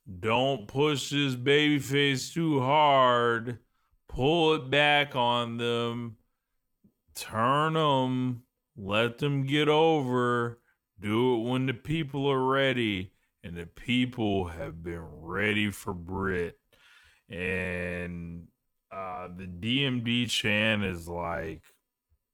don't push this baby face too hard pull it back on them turn them let them get over do it when the people are ready and the people have been ready for brit and uh, the DMD chan is like